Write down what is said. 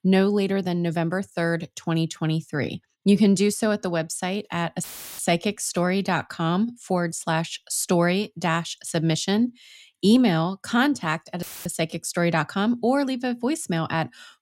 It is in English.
no later than November 3rd, 2023. You can do so at the website at a psychicstory.com forward slash story dash submission. Email contact at a or leave a voicemail at 1 800 880